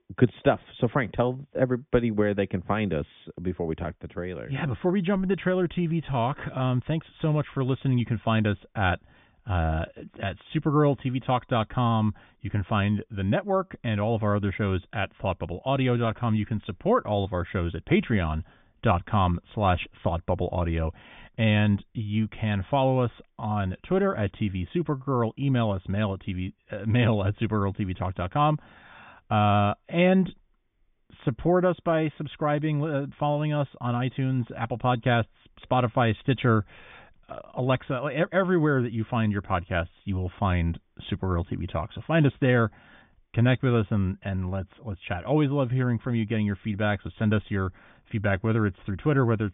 good stuff so frank tell everybody where they can find us before we talk the trailer yeah before we jump into trailer tv talk um thanks so much for listening you can find us at uh, at SupergirlTVTalk.com. You can find the network and all of our other shows at ThoughtbubbleAudio.com. You can support all of our shows at Patreon.com slash ThoughtbubbleAudio. And you can follow us on Twitter at TV Supergirl. Email us mail at, TV, uh, mail at SupergirlTVTalk.com. Uh, and support us by subscribing, uh, following us on iTunes, Apple Podcasts, Spotify, Stitcher. Alexa, everywhere that you find your podcasts, you will find Super Real TV Talk. So find us there, connect with us, and, and let's let's chat. Always love hearing from you, getting your feedback. So send us your feedback, whether it's through Twitter, whether